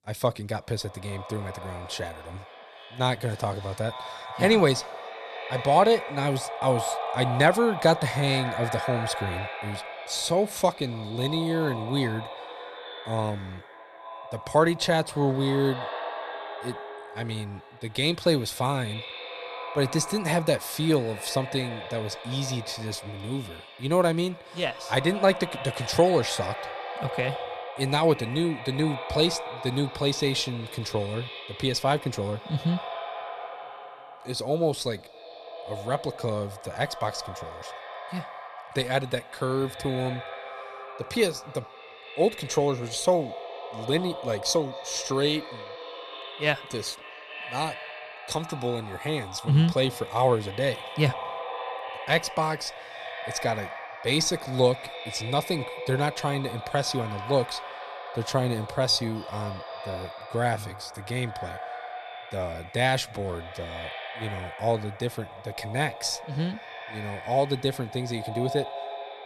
I fucking got pissed at the game, threw them at the ground, shattered them. Not going to talk about that. Yeah. Anyways, I bought it and I was I was I never got the hang of the home screen. It was so fucking linear and weird. Um the party chats were weird. It, I mean, the gameplay was fine, but it just didn't have that feel of something that was easy to just maneuver. You know what I mean? Yes. I didn't like the the controller sucked. Okay. And now with the new the new place the new PlayStation controller, the PS5 controller, mm-hmm. it's almost like a replica of the Xbox controllers. Yeah. They added that curve to them. The PS the old controllers were so. Line- like so straight and yeah just not comfortable in your hands when mm-hmm. you play for hours a day. Yeah. The Xbox it's got a basic look. It's nothing they're not trying to impress you on the looks. They're trying to impress you on the graphics, mm-hmm. the gameplay, the dashboard, the you know all the different the connects. Mm-hmm. You know, all the different things that you can do with it.